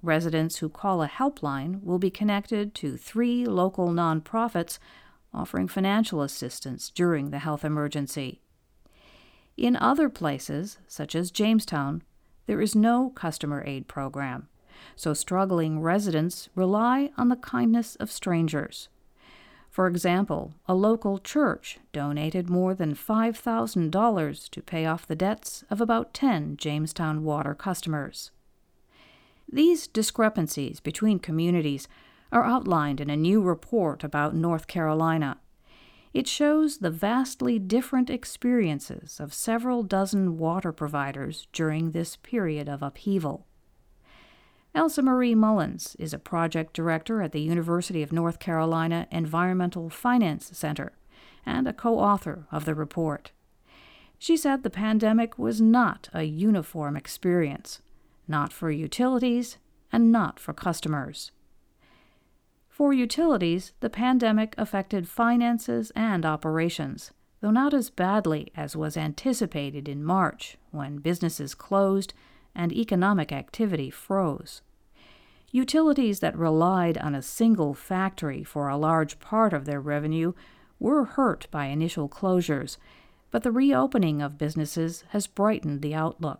residents who call a helpline will be connected to three local nonprofits offering financial assistance during the health emergency. In other places, such as Jamestown, there is no customer aid program, so struggling residents rely on the kindness of strangers. For example, a local church donated more than $5,000 to pay off the debts of about 10 Jamestown Water customers. These discrepancies between communities are outlined in a new report about North Carolina. It shows the vastly different experiences of several dozen water providers during this period of upheaval. Elsa Marie Mullins is a project director at the University of North Carolina Environmental Finance Center and a co author of the report. She said the pandemic was not a uniform experience, not for utilities and not for customers. For utilities, the pandemic affected finances and operations, though not as badly as was anticipated in March when businesses closed and economic activity froze. Utilities that relied on a single factory for a large part of their revenue were hurt by initial closures, but the reopening of businesses has brightened the